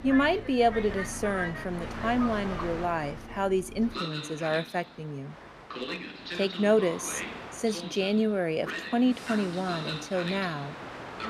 you might be able to discern from the timeline of your life how these influences are affecting you. Take notice since January of 2021 until now,